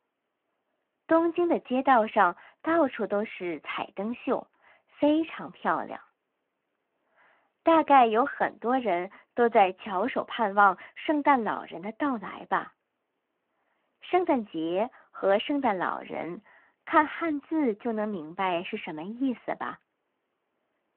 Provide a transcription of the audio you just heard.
。东京的街道上到处都是彩灯秀，非常漂亮。大概有很多人都在翘首盼望圣诞老人的到来吧。圣诞节和圣诞老人，看汉字就能明白是什么意思吧。